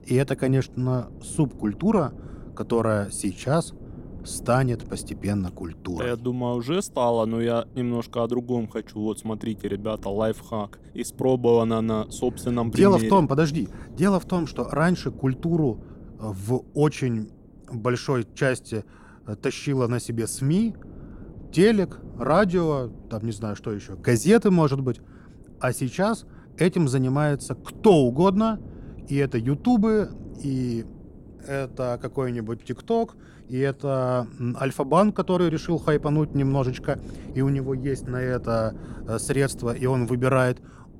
и это, конечно, субкультура, которая сейчас станет постепенно культурой. Я думаю, уже стало, но я немножко о другом хочу. Вот смотрите, ребята, лайфхак. Испробовано на собственном примере. Дело в том, подожди, дело в том, что раньше культуру в очень большой части тащила на себе СМИ, телек, радио, там не знаю, что еще, газеты, может быть. А сейчас этим занимается кто угодно. И это Ютубы, и это какой-нибудь ТикТок, и это Альфа-банк, который решил хайпануть немножечко, и у него есть на это средства, и он выбирает